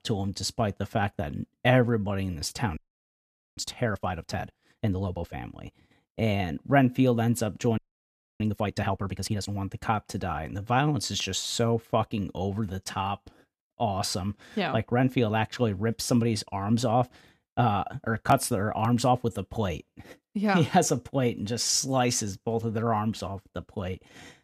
to him despite the fact that everybody in this town's terrified of Ted and the Lobo family and Renfield ends up joining the fight to help her because he doesn't want the cop to die and the violence is just so fucking over the top awesome yeah. like Renfield actually rips somebody's arms off uh or cuts their arms off with a plate yeah he has a plate and just slices both of their arms off the plate